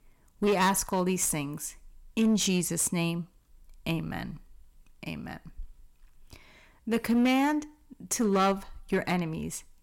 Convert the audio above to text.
We ask all these things. In Jesus' name, amen. Amen the command to love your enemies